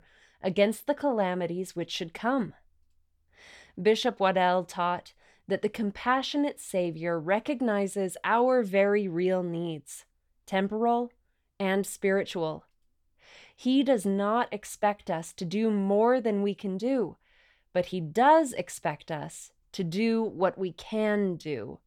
against the calamities which should come. Bishop Waddell taught that the compassionate Savior recognizes our very real needs, temporal and spiritual. He does not expect us to do more than we can do, but he does expect us to do what we can do